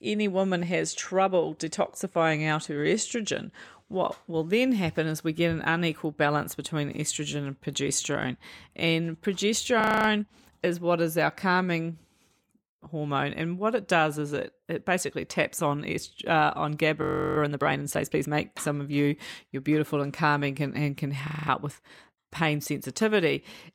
any woman has trouble detoxifying out her estrogen, what will then happen is we get an unequal balance between estrogen and progesterone, and progesterone is what is our calming hormone. And what it does is it, it basically taps on est- uh, on GABA in the brain and says, please make some of you you're beautiful and calming and, and can help with. Pain sensitivity,